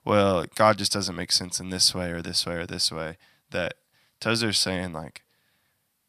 Well, God just doesn't make sense in this way or this way or this way. That tozer's saying like